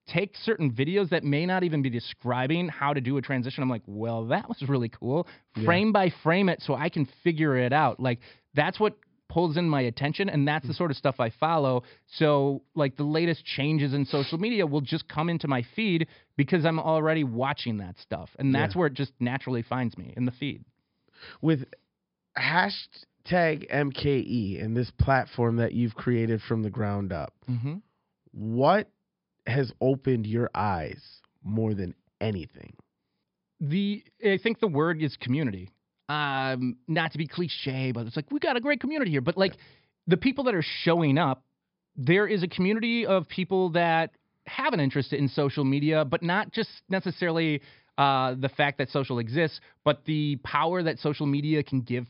Take certain videos that may not even be describing how to do a transition. I'm like, well, that was really cool. Frame yeah. by frame it so I can figure it out. Like, that's what pulls in my attention. And that's the sort of stuff I follow. So, like, the latest changes in social media will just come into my feed because I'm already watching that stuff. And that's yeah. where it just naturally finds me in the feed. With hashtag MKE and this platform that you've created from the ground up, mm-hmm. what has opened your eyes more than anything. The I think the word is community. Um not to be cliche but it's like we got a great community here but like yeah. the people that are showing up there is a community of people that have an interest in social media but not just necessarily uh, the fact that social exists, but the power that social media can give